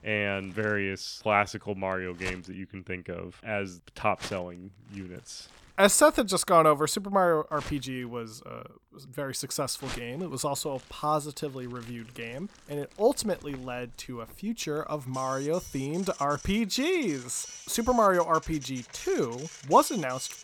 and various classical mario games that you can think of as top selling units as Seth had just gone over, Super Mario RPG was a very successful game. It was also a positively reviewed game, and it ultimately led to a future of Mario themed RPGs. Super Mario RPG 2 was announced